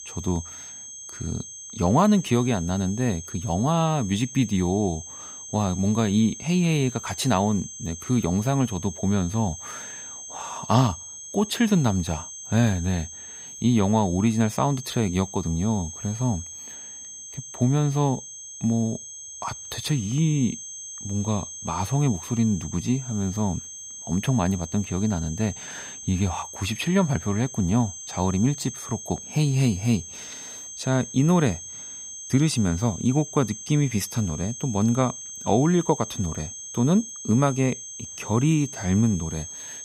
저도 그 영화는 기억이 안 나는데 그 영화 뮤직비디오와 뭔가 이헤이헤이가 같이 나온 네, 그 영상을 저도 보면서 와아 꽃을 든 남자 예, 네, 네이 영화 오리지널 사운드 트랙이었거든요 그래서 보면서 뭐아 대체 이 뭔가 마성의 목소리는 누구지 하면서 엄청 많이 봤던 기억이 나는데 이게 와 (97년) 발표를 했군요 자우림 (1집) 수록곡 헤이 헤이 헤이 자이 노래 들으시면서 이 곡과 느낌이 비슷한 노래, 또 뭔가 어울릴 것 같은 노래 또는 음악의 결이 닮은 노래